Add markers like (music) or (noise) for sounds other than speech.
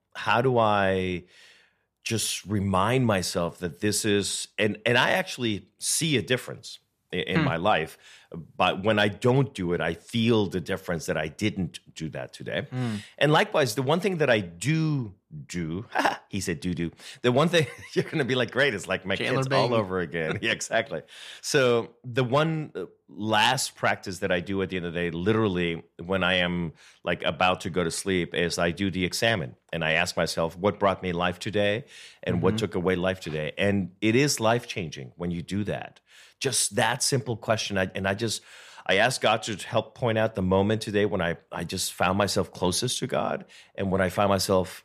how do I just remind myself that this is and and I actually see a difference in, in hmm. my life. But when I don't do it, I feel the difference that I didn't do that today. Mm. And likewise, the one thing that I do do, (laughs) he said do do, the one thing (laughs) you're going to be like, great, it's like my Chandler kid's bang. all over again. (laughs) yeah, exactly. So the one last practice that I do at the end of the day, literally when I am like about to go to sleep is I do the examine. And I ask myself, what brought me life today? And mm-hmm. what took away life today? And it is life changing when you do that. Just that simple question. And I just... I asked God to help point out the moment today when I, I just found myself closest to God and when I find myself